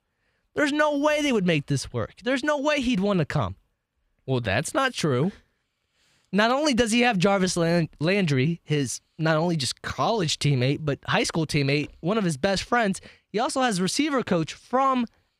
There's no way they would make this work, there's no way he'd want to come. Well, that's not true. Not only does he have Jarvis Landry, his not only just college teammate, but high school teammate, one of his best friends, he also has receiver coach from